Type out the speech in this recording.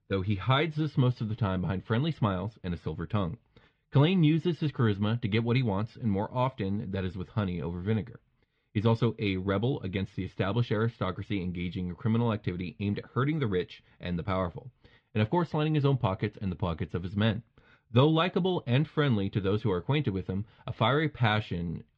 though he hides this most of the time behind friendly smiles and a silver tongue. Killane uses his charisma to get what he wants, and more often, that is with honey over vinegar. He's also a rebel against the established aristocracy engaging in criminal activity aimed at hurting the rich and the powerful and of course lining his own pockets and the pockets of his men though likeable and friendly to those who are acquainted with him a fiery passion